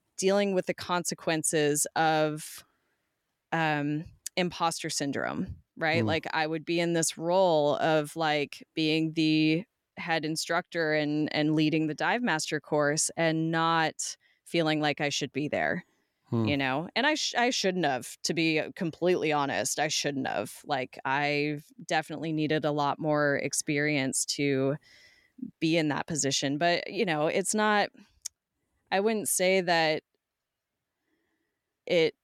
dealing with the consequences of um, imposter syndrome. Right, mm-hmm. like I would be in this role of like being the head instructor and and leading the dive master course, and not feeling like I should be there you know and i sh- i shouldn't have to be completely honest i shouldn't have like i definitely needed a lot more experience to be in that position but you know it's not i wouldn't say that it